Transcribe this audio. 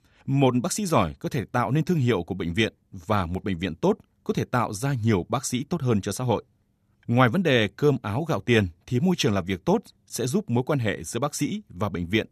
Một bác sĩ giỏi có thể tạo nên thương hiệu của bệnh viện và một bệnh viện tốt có thể tạo ra nhiều bác sĩ tốt hơn cho xã hội. Ngoài vấn đề cơm áo gạo tiền thì môi trường làm việc tốt sẽ giúp mối quan hệ giữa bác sĩ và bệnh viện